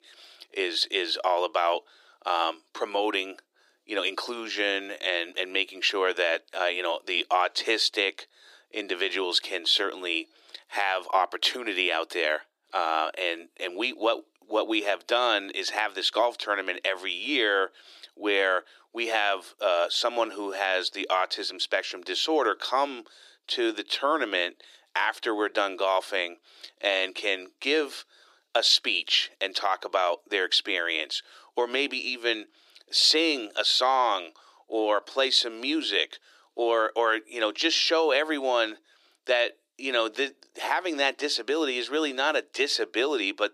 is is all about um, promoting you know inclusion and and making sure that uh, you know the autistic individuals can certainly have opportunity out there. Uh, and, and we what what we have done is have this golf tournament every year where we have uh, someone who has the autism spectrum disorder come to the tournament, after we're done golfing, and can give a speech and talk about their experience, or maybe even sing a song or play some music, or or you know just show everyone that you know that having that disability is really not a disability, but